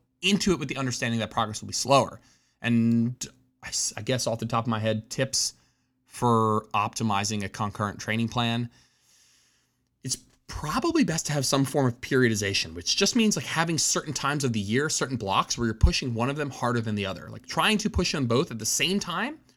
into it with the understanding that progress will be slower. And, I guess off the top of my head, tips for optimizing a concurrent training plan. It's probably best to have some form of periodization, which just means like having certain times of the year, certain blocks where you're pushing one of them harder than the other. Like trying to push on both at the same time,